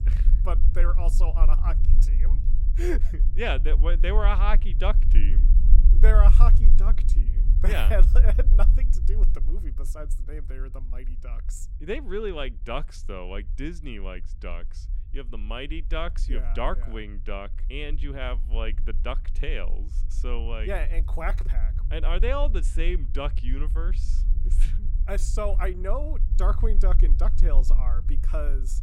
but they were also on a hockey team yeah, they were a hockey duck team. They're a hockey duck team. They yeah. had, had nothing to do with the movie besides the name. They were the Mighty Ducks. They really like ducks, though. Like, Disney likes ducks you have the mighty ducks you yeah, have darkwing yeah. duck and you have like the ducktales so like yeah and quack pack and are they all the same duck universe uh, so i know darkwing duck and ducktales are because